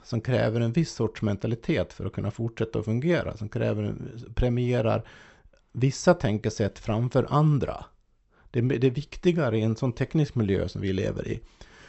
som kräver en viss sorts mentalitet för att kunna fortsätta att fungera, som kräver viss, premierar vissa tänkesätt framför andra, det är viktigare i en sån teknisk miljö som vi lever i.